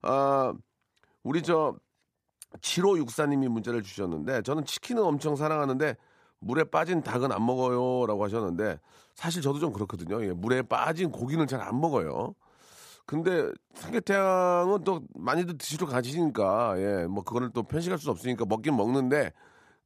아, 우리 저, 치로 육사님이 문제를 주셨는데, 저는 치킨은 엄청 사랑하는데, 물에 빠진 닭은 안 먹어요. 라고 하셨는데, 사실 저도 좀 그렇거든요. 물에 빠진 고기는 잘안 먹어요. 근데, 삼계탕은 또, 많이들 드시러 가시니까, 예, 뭐, 그거를 또 편식할 수 없으니까 먹긴 먹는데,